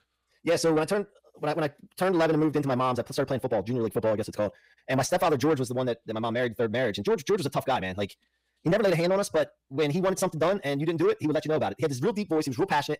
yeah so when i turned when i when i turned 11 and moved into my mom's i started playing football junior league football i guess it's called and my stepfather george was the one that that my mom married the third marriage and george george was a tough guy man like he never laid a hand on us but when he wanted something done and you didn't do it, he would let you know about it. He had this real deep voice, he was real passionate.